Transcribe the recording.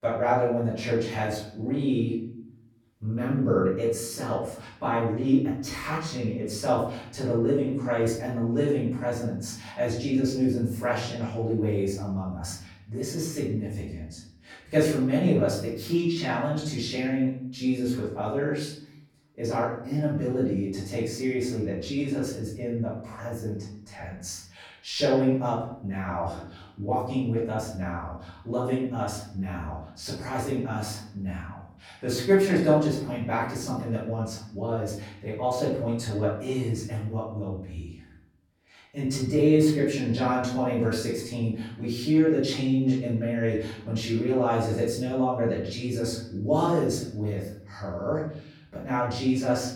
rather when the church has re-remembered itself by reattaching itself to the living Christ and the living presence as Jesus moves in fresh and holy ways among us. This is significant because for many of us, the key challenge to sharing Jesus with others. Is our inability to take seriously that Jesus is in the present tense, showing up now, walking with us now, loving us now, surprising us now. The scriptures don't just point back to something that once was, they also point to what is and what will be. In today's scripture, in John 20, verse 16, we hear the change in Mary when she realizes it's no longer that Jesus was with her. But now Jesus